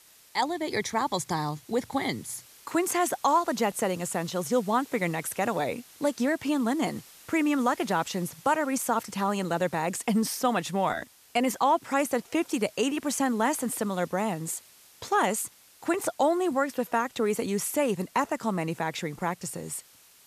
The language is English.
Elevate your travel style with Quince. Quince has all the jet setting essentials you'll want for your next getaway, like European linen, premium luggage options, buttery soft Italian leather bags, and so much more. And is all priced at 50 to 80% less than similar brands. Plus, Quince only works with factories that use safe and ethical manufacturing practices.